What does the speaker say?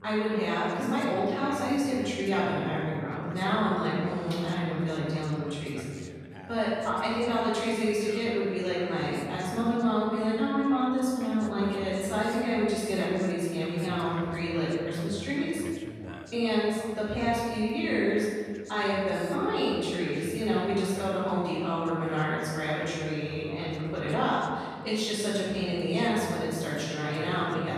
I would have, cause my old house, I used to have a tree up in every room. Now I'm like, mm, I don't even feel like dealing with trees. But I think all the trees I used to get would be like my ex mother in law would be like, oh, I bought this, but I don't like it. So I think I would just get everybody's hand me down pre lit Christmas trees. And the past few years, I have been buying trees. You know, we just go to Home Depot or Menards, grab a tree, and put it up. It's just such a pain in the ass when it starts drying out. And you got